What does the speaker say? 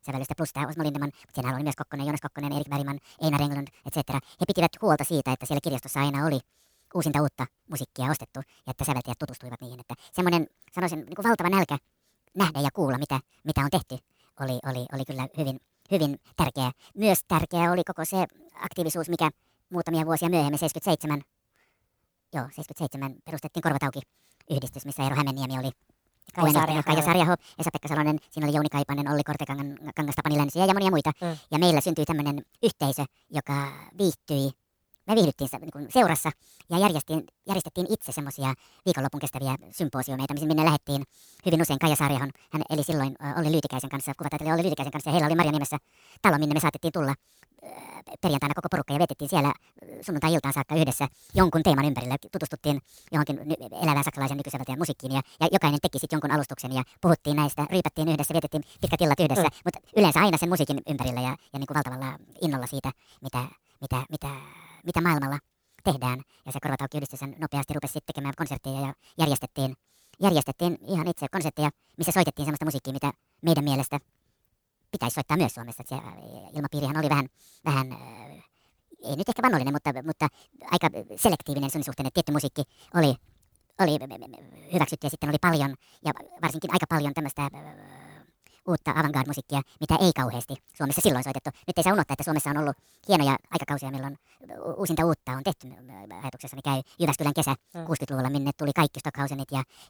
sävellystä, plus tämä Osmo Lindeman, mutta siellä oli myös Kokkonen, Jonas Kokkonen, Erik Bäriman, Eina Renglund, et cetera, He pitivät huolta siitä, että siellä kirjastossa aina oli uusinta uutta musiikkia ostettu ja että säveltäjät tutustuivat niihin. Että semmoinen, sanoisin, niin valtava nälkä nähdä ja kuulla, mitä, mitä on tehty, oli, oli, oli, kyllä hyvin, hyvin tärkeä. Myös tärkeä oli koko se aktiivisuus, mikä muutamia vuosia myöhemmin, 77, joo, 77, perustettiin korvatauki. Yhdistys, missä Eero Hämenniemi oli Kaija Kaisaaria, Sarja Esa-Pekka Salonen, siinä oli Jouni Kaipanen, Olli Korte Kangas ja monia muita. Mm. Ja meillä syntyi tämmöinen yhteisö, joka viihtyi, me viihdyttiin niin seurassa ja järjestettiin, järjestettiin itse semmoisia viikonlopun kestäviä symposiumeita, missä minne lähettiin hyvin usein Kaija hän eli silloin Olli Lyytikäisen kanssa, kuvataiteli Olli Lyytikäisen kanssa ja heillä oli Marjaniemessä talo, minne me saatettiin tulla perjantaina koko porukka ja vetettiin siellä sunnuntai-iltaan saakka yhdessä jonkun teeman ympärillä. Tutustuttiin johonkin ny- elävään saksalaisen nykyisävältäjän ja musiikkiin ja, ja, jokainen teki sitten jonkun alustuksen ja puhuttiin näistä, ryypättiin yhdessä, vietettiin pitkät illat yhdessä, mm. mutta yleensä aina sen musiikin ympärillä ja, ja niinku valtavalla innolla siitä, mitä, mitä, mitä, mitä, maailmalla tehdään. Ja se auki yhdistössä nopeasti rupesi sitten tekemään konsertteja ja järjestettiin, järjestettiin ihan itse konserttia missä soitettiin sellaista musiikkia, mitä meidän mielestä pitäisi soittaa myös Suomessa. Ilmapiirihan oli vähän, vähän, ei nyt ehkä vanhollinen, mutta, mutta aika selektiivinen sun suhteen. Et tietty musiikki oli, oli hyväksytty ja sitten oli paljon ja varsinkin aika paljon tämmöistä uutta avant musiikkia mitä ei kauheasti. Suomessa silloin soitettu. Nyt ei saa unohtaa, että Suomessa on ollut hienoja aikakausia, milloin uusinta uutta on tehty. Ajatuksessani käy Jyväskylän kesä mm. 60-luvulla, minne tuli kaikki Stockhausenit ja,